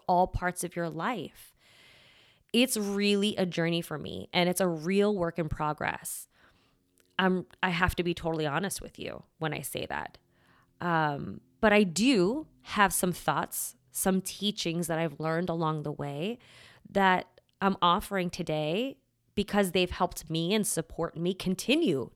all parts of your life. It's really a journey for me and it's a real work in progress. I'm, I have to be totally honest with you when I say that. Um, but I do have some thoughts, some teachings that I've learned along the way that I'm offering today because they've helped me and support me, continue